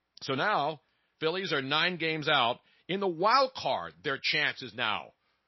So now, Phillies are nine games out. In the wild card, their chances now